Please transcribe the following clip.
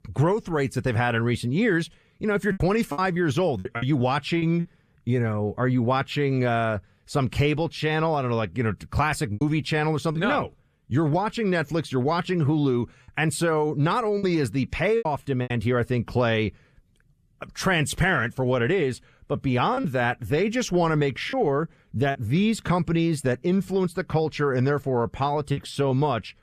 growth rates that they've had in recent years, you know, if you're 25 years old, are you watching, you know, are you watching uh some cable channel? I don't know, like, you know, classic movie channel or something? No. No. You're watching Netflix, you're watching Hulu, and so not only is the payoff demand here, I think, Clay, transparent for what it is, but beyond that, they just want to make sure that these companies that influence the culture and therefore our politics so much